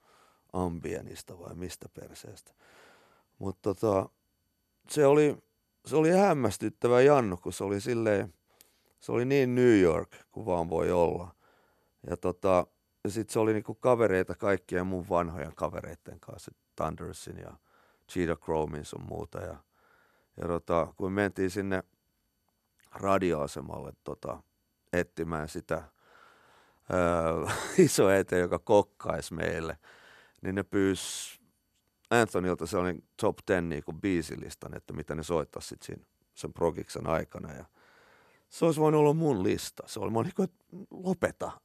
Ambienista vai mistä perseestä. Mutta tota, se oli, se oli hämmästyttävä jannu, kun se oli, silleen, se oli niin New York, kuin vaan voi olla. Ja tota, sitten se oli niinku kavereita kaikkien mun vanhojen kavereiden kanssa. Thundersin ja Cheetah Cromin sun muuta. Ja, ja tota, kun mentiin sinne radioasemalle tota, etsimään sitä, Uh, iso äiti, joka kokkaisi meille, niin ne pyysi se oli top 10, niin biisilistan, että mitä ne soittaisi sit siinä, sen progiksen aikana. Ja se olisi voinut olla mun lista. Se oli mun lopeta.